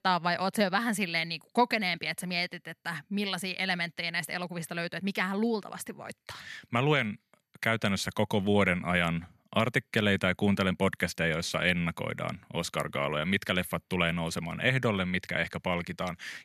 vai oot sä vähän silleen niinku kokeneempi, että sä mietit, että millaisia elementtejä näistä elokuvista löytyy, että mikä hän luultavasti voittaa? Mä luen käytännössä koko vuoden ajan artikkeleita ja kuuntelen podcasteja, joissa ennakoidaan Oscar Gaaloja, mitkä leffat tulee nousemaan ehdolle, mitkä ehkä palkitaan.